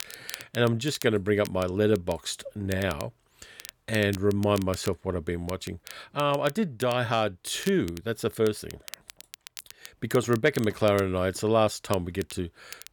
and I'm just going to bring up my letterboxed now and remind myself what I've been watching. Um, I did Die Hard 2, that's the first thing, because Rebecca McLaren and I, it's the last time we get to